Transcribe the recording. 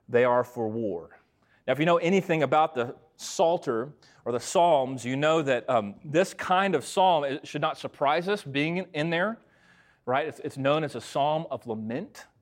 they are for war. Now, if you know anything about the Psalter or the Psalms, you know that um, this kind of psalm should not surprise us being in there, right? It's, it's known as a psalm of lament.